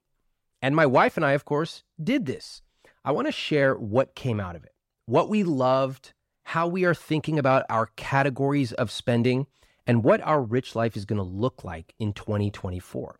And my wife and I, of course, did this. I want to share what came out of it, what we loved. How we are thinking about our categories of spending and what our rich life is going to look like in 2024.